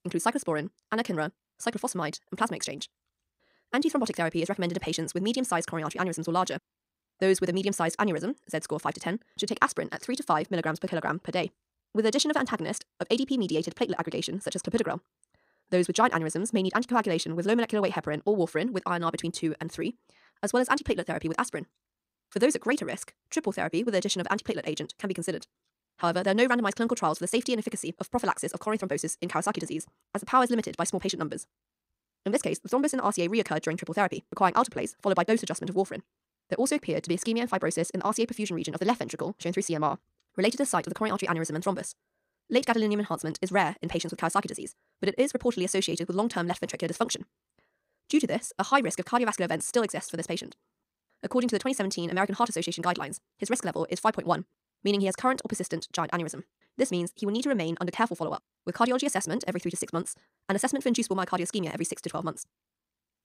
include cyclosporin, anakinra, cyclophosphamide, and plasma exchange. Antithrombotic therapy is recommended to patients with medium-sized coronary artery aneurysms or larger. Those with a medium-sized aneurysm, Z score 5 to 10, should take aspirin at 3 to 5 mg per kilogram per day, with the addition of an antagonist of ADP-mediated platelet aggregation, such as clopidogrel. Those with giant aneurysms may need anticoagulation with low molecular weight heparin or warfarin with INR between 2 and 3, as well as antiplatelet therapy with aspirin. For those at greater risk, triple therapy with the addition of antiplatelet agent can be considered. However, there are no randomized clinical trials for the safety and efficacy of prophylaxis of coronary thrombosis in Kawasaki disease, as the power is limited by small patient numbers. In this case, the thrombus in the RCA reoccurred during triple therapy, requiring alteplase, followed by dose adjustment of warfarin. There also appeared to be ischemia and fibrosis in the RCA perfusion region of the left ventricle, shown through CMR, related to the site of the coronary artery aneurysm and thrombus. Late gadolinium enhancement is rare in patients with Kawasaki disease, but it is reportedly associated with long term left ventricular dysfunction. Due to this, a high risk of cardiovascular events still exists for this patient. According to the 2017 American Heart Association guidelines, his risk level is 5.1, meaning he has current or persistent giant aneurysm. This means he will need to remain under careful follow up. With cardiology assessment every three to six months and assessment for inducible myocardial ischemia every six to 12 months.